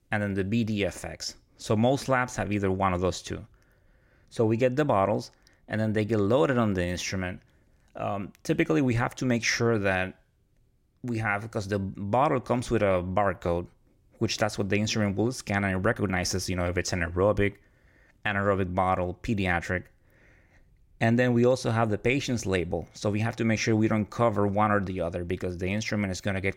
and then the bdfx so most labs have either one of those two so we get the bottles and then they get loaded on the instrument um, typically we have to make sure that we have because the bottle comes with a barcode which that's what the instrument will scan and it recognizes, you know, if it's an aerobic, anaerobic bottle, pediatric. And then we also have the patient's label. So we have to make sure we don't cover one or the other because the instrument is going to get